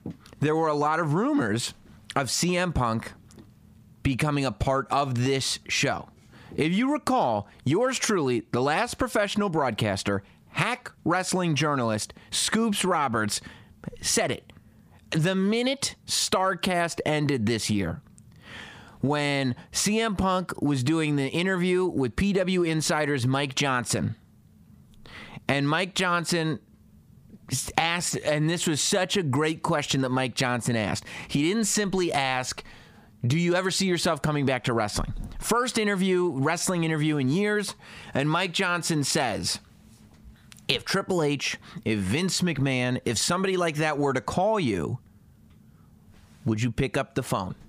there were a lot of rumors of CM Punk. Becoming a part of this show. If you recall, yours truly, the last professional broadcaster, hack wrestling journalist, Scoops Roberts, said it. The minute StarCast ended this year, when CM Punk was doing the interview with PW Insider's Mike Johnson, and Mike Johnson asked, and this was such a great question that Mike Johnson asked. He didn't simply ask, do you ever see yourself coming back to wrestling? First interview, wrestling interview in years. And Mike Johnson says, If Triple H, if Vince McMahon, if somebody like that were to call you, would you pick up the phone?